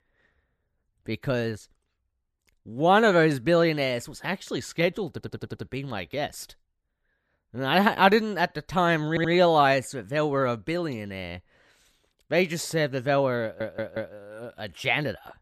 Because one of those billionaires was actually scheduled to be my guest. I didn't at the time realize that they were a billionaire. They just said that they were a janitor.